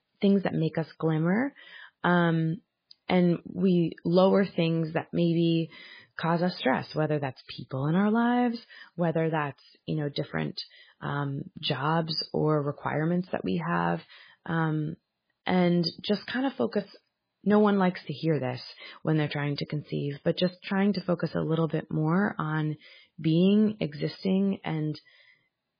things that make us glimmer um and we lower things that maybe cause us stress whether that's people in our lives whether that's you know different um, jobs or requirements that we have um and just kind of focus no one likes to hear this when they're trying to conceive but just trying to focus a little bit more on being existing and